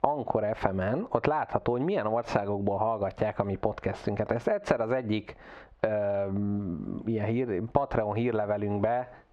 Ankor FMN, ott látható, hogy milyen országokból hallgatják a mi podcastünket. Ezt egyszer az egyik ö, ilyen hír, Patreon hírlevelünkbe,